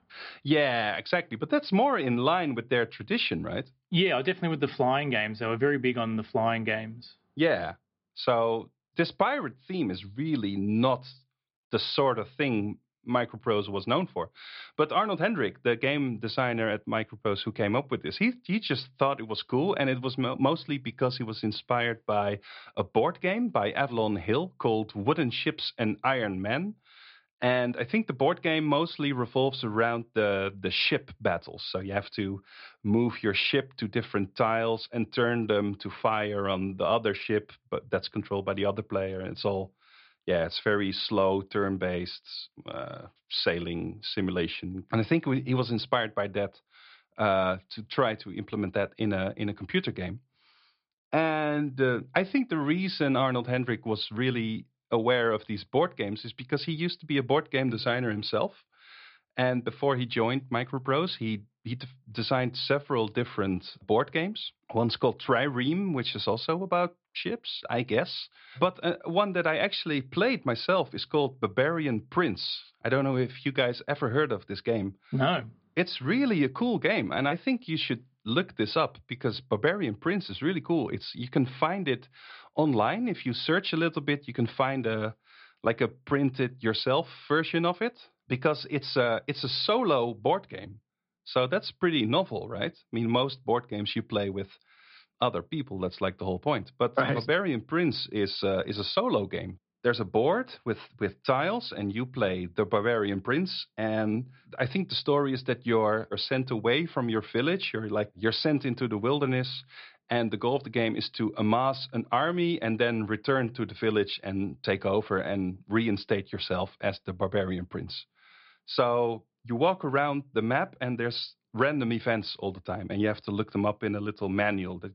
yeah exactly but that's more in line with their tradition right yeah definitely with the flying games they were very big on the flying games yeah so this pirate theme is really not the sort of thing microprose was known for but arnold hendrick the game designer at microprose who came up with this he, he just thought it was cool and it was mo- mostly because he was inspired by a board game by avalon hill called wooden ships and iron men and I think the board game mostly revolves around the the ship battles. So you have to move your ship to different tiles and turn them to fire on the other ship, but that's controlled by the other player. And it's all, yeah, it's very slow, turn based uh, sailing simulation. And I think we, he was inspired by that uh, to try to implement that in a in a computer game. And uh, I think the reason Arnold Hendrick was really aware of these board games is because he used to be a board game designer himself and before he joined microprose he, he de- designed several different board games one's called trireme which is also about chips i guess but uh, one that i actually played myself is called barbarian prince i don't know if you guys ever heard of this game no it's really a cool game and i think you should Look this up because Barbarian Prince is really cool. It's, you can find it online. If you search a little bit, you can find a, like a printed yourself version of it because it's a, it's a solo board game. So that's pretty novel, right? I mean, most board games you play with other people. That's like the whole point. But right. Barbarian Prince is, uh, is a solo game. There's a board with with tiles, and you play the Barbarian Prince. And I think the story is that you're sent away from your village. You're like you're sent into the wilderness, and the goal of the game is to amass an army and then return to the village and take over and reinstate yourself as the barbarian prince. So you walk around the map and there's random events all the time, and you have to look them up in a little manual that